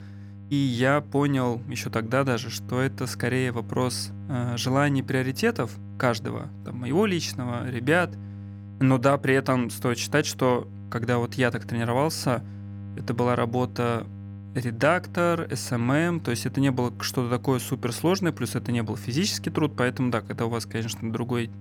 И я понял еще тогда даже, что это скорее вопрос желаний, приоритетов каждого, там, моего личного, ребят. Но да, при этом стоит считать, что когда вот я так тренировался, это была работа редактор, SMM, то есть это не было что-то такое суперсложное, плюс это не был физический труд. Поэтому да, это у вас, конечно, другой